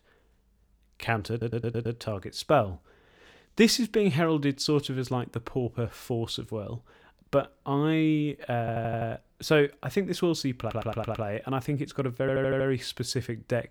Counter target spell. This is being heralded sort of as like the pauper force of will, but I. Uh, so i think this will see play and i think it's got a very specific